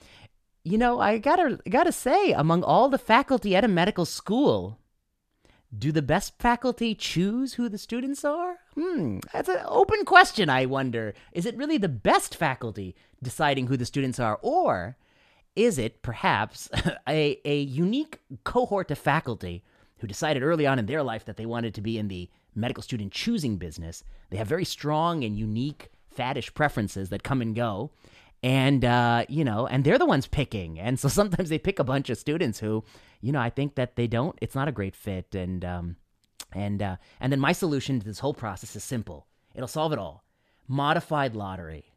you know, I gotta gotta say, among all the faculty at a medical school, do the best faculty choose who the students are? Hmm, that's an open question. I wonder, is it really the best faculty deciding who the students are, or is it perhaps a a unique cohort of faculty who decided early on in their life that they wanted to be in the medical student choosing business they have very strong and unique faddish preferences that come and go and uh, you know and they're the ones picking and so sometimes they pick a bunch of students who you know i think that they don't it's not a great fit and um, and uh, and then my solution to this whole process is simple it'll solve it all modified lottery